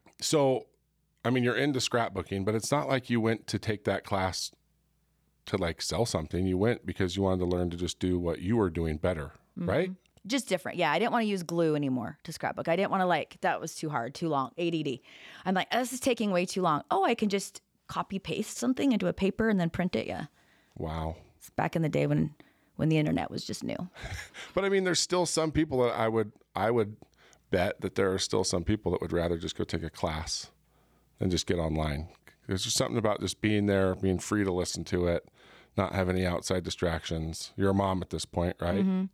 So, I mean, you're into scrapbooking, but it's not like you went to take that class to like sell something. You went because you wanted to learn to just do what you were doing better, mm-hmm. right? Just different. Yeah. I didn't want to use glue anymore to scrapbook. I didn't want to like that was too hard, too long. Add. I'm like, oh, this is taking way too long. Oh, I can just copy paste something into a paper and then print it. Yeah. Wow. It's back in the day when when the internet was just new. but I mean there's still some people that I would I would bet that there are still some people that would rather just go take a class than just get online. There's just something about just being there, being free to listen to it, not have any outside distractions. You're a mom at this point, right? Mm-hmm.